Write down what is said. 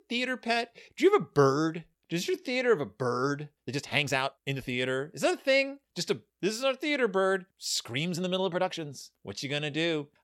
theater pet. Do you have a bird? Does your theater have a bird that just hangs out in the theater? Is that a thing? Just a. This is our theater bird. Screams in the middle of productions. What you gonna do?